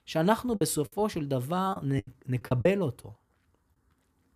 שאנחנו בסופו של דבר נקבל אותו.